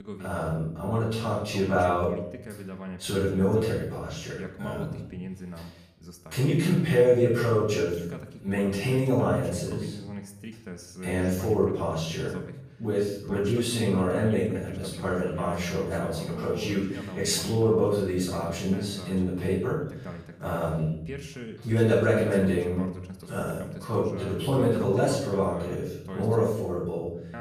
um, I want to talk to you about sort of military posture. Um, can you compare the approach of? maintaining alliances and forward posture with reducing or ending them as part of an offshore balancing approach you explore both of these options in the paper um, you end up recommending uh, quote the deployment of a less provocative more affordable